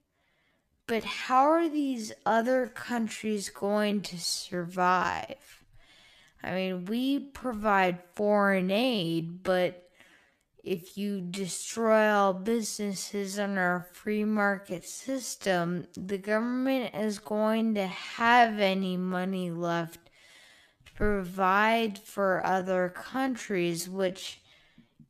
but how are these other countries going to survive i mean we provide foreign aid but if you destroy all businesses in our free market system the government is going to have any money left to provide for other countries which